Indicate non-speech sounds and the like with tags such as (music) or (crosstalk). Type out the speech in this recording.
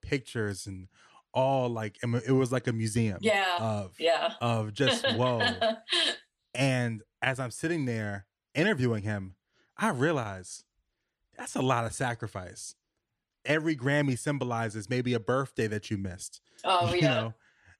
pictures and all like it was like a museum yeah of, yeah. of just (laughs) whoa and as I'm sitting there interviewing him, I realize that's a lot of sacrifice. Every Grammy symbolizes maybe a birthday that you missed. Oh, you yeah. Know,